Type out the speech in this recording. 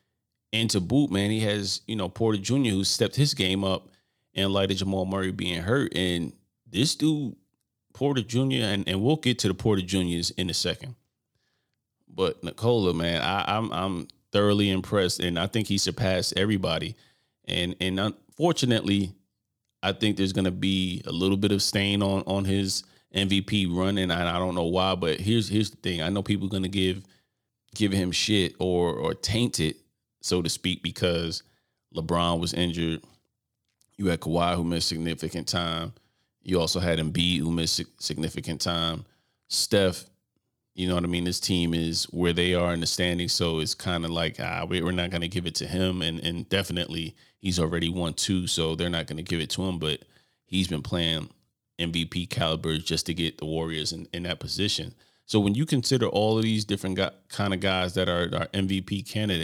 And to boot, man, he has, you know, Porter Jr. who stepped his game up in light of Jamal Murray being hurt. And this dude, Porter Jr., and, and we'll get to the Porter Juniors in a second. But Nicola, man, I am I'm, I'm thoroughly impressed. And I think he surpassed everybody. And and unfortunately, I think there's gonna be a little bit of stain on on his MVP run. And I don't know why, but here's here's the thing. I know people are gonna give give him shit or or taint it. So to speak, because LeBron was injured, you had Kawhi who missed significant time. You also had Embiid who missed significant time. Steph, you know what I mean. This team is where they are in the standing. so it's kind of like ah, we're not going to give it to him, and and definitely he's already won two, so they're not going to give it to him. But he's been playing MVP caliber just to get the Warriors in, in that position. So when you consider all of these different guy, kind of guys that are, are MVP